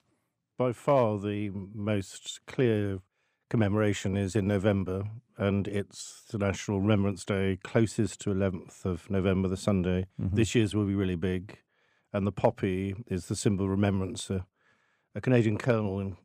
by far the most clear commemoration is in november and it's the national remembrance day closest to 11th of november, the sunday. Mm-hmm. this year's will be really big and the poppy is the symbol of remembrance. A, a canadian colonel